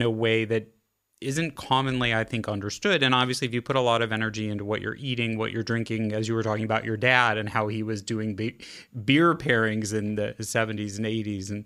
a way that. Isn't commonly, I think, understood. And obviously, if you put a lot of energy into what you're eating, what you're drinking, as you were talking about your dad and how he was doing be- beer pairings in the '70s and '80s, and